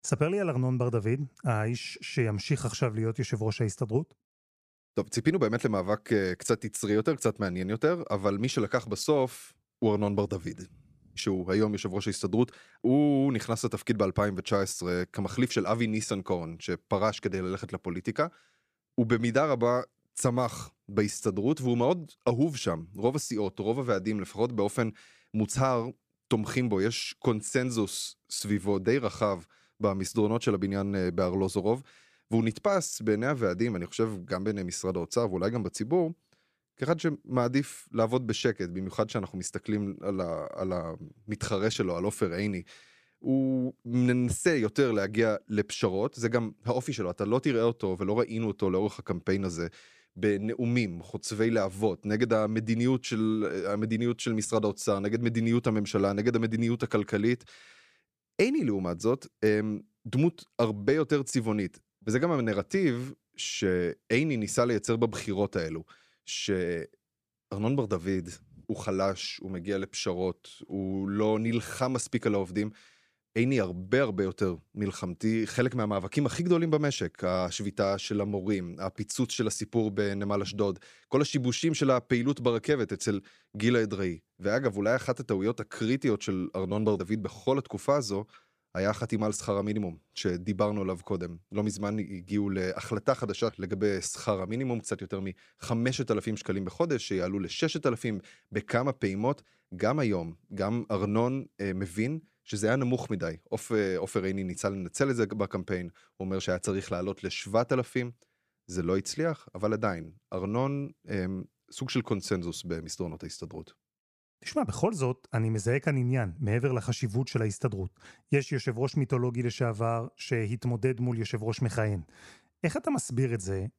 ספר לי על ארנון בר דוד האיש שימשיך עכשיו להיות יושב ראש ההסתדרות. טוב ציפינו באמת למאבק קצת יצרי יותר קצת מעניין יותר אבל מי שלקח בסוף הוא ארנון בר דוד. שהוא היום יושב ראש ההסתדרות הוא נכנס לתפקיד ב-2019 כמחליף של אבי ניסנקורן שפרש כדי ללכת לפוליטיקה. הוא במידה רבה. צמח בהסתדרות והוא מאוד אהוב שם רוב הסיעות רוב הוועדים לפחות באופן מוצהר תומכים בו יש קונצנזוס סביבו די רחב במסדרונות של הבניין בארלוזורוב והוא נתפס בעיני הוועדים אני חושב גם בעיני משרד האוצר ואולי גם בציבור כאחד שמעדיף לעבוד בשקט במיוחד שאנחנו מסתכלים על, ה, על המתחרה שלו על עופר עיני. הוא מנסה יותר להגיע לפשרות זה גם האופי שלו אתה לא תראה אותו ולא ראינו אותו לאורך הקמפיין הזה בנאומים חוצבי להבות נגד המדיניות של המדיניות של משרד האוצר נגד מדיניות הממשלה נגד המדיניות הכלכלית. איני לעומת זאת דמות הרבה יותר צבעונית וזה גם הנרטיב שאיני ניסה לייצר בבחירות האלו שארנון בר דוד הוא חלש הוא מגיע לפשרות הוא לא נלחם מספיק על העובדים. איני הרבה הרבה יותר מלחמתי, חלק מהמאבקים הכי גדולים במשק, השביתה של המורים, הפיצוץ של הסיפור בנמל אשדוד, כל השיבושים של הפעילות ברכבת אצל גיל אדראי. ואגב, אולי אחת הטעויות הקריטיות של ארנון בר דוד בכל התקופה הזו, היה חתימה על שכר המינימום, שדיברנו עליו קודם. לא מזמן הגיעו להחלטה חדשה לגבי שכר המינימום, קצת יותר מ-5,000 שקלים בחודש, שיעלו ל-6,000 בכמה פעימות, גם היום, גם ארנון אה, מבין. שזה היה נמוך מדי, עופר עיני ניצל לנצל את זה בקמפיין, הוא אומר שהיה צריך לעלות לשבעת אלפים, זה לא הצליח, אבל עדיין, ארנון, סוג של קונצנזוס במסדרונות ההסתדרות. תשמע, בכל זאת, אני מזהה כאן עניין, מעבר לחשיבות של ההסתדרות. יש יושב ראש מיתולוגי לשעבר שהתמודד מול יושב ראש מכהן. איך אתה מסביר את זה